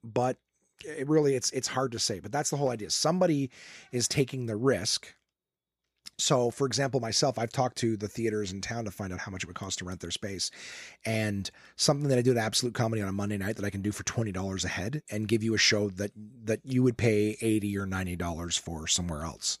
But it really, it's it's hard to say. But that's the whole idea. Somebody is taking the risk. So, for example, myself, I've talked to the theaters in town to find out how much it would cost to rent their space, and something that I do at Absolute Comedy on a Monday night that I can do for twenty dollars a head and give you a show that that you would pay eighty or ninety dollars for somewhere else,